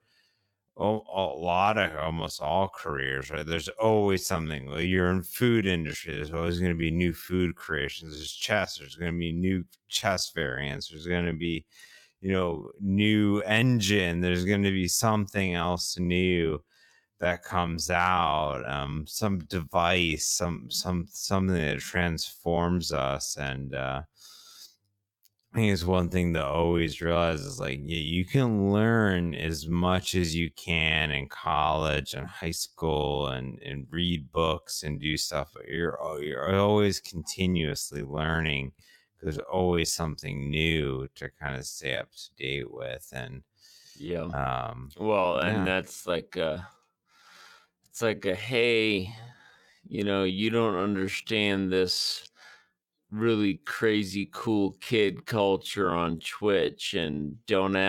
a lot of almost all careers right there's always something Well, you're in food industry there's always going to be new food creations there's chess there's going to be new chess variants there's going to be you know new engine there's going to be something else new that comes out um some device some some something that transforms us and uh I think it's one thing to always realize is like, yeah, you can learn as much as you can in college and high school and, and read books and do stuff. But you're you're always continuously learning. There's always something new to kind of stay up to date with and yep. um well, yeah. and that's like a it's like a hey, you know, you don't understand this really crazy cool kid culture on Twitch and don't